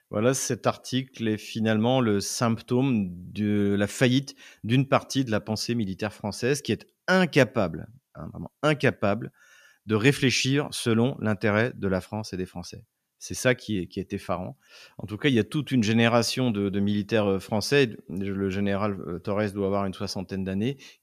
Voilà, cet article est finalement le symptôme de la faillite d'une partie de la pensée militaire française qui est incapable, hein, vraiment incapable, de réfléchir selon l'intérêt de la France et des Français. C'est ça qui est, qui est effarant. En tout cas, il y a toute une génération de, de militaires français, le général Torres doit avoir une soixantaine d'années,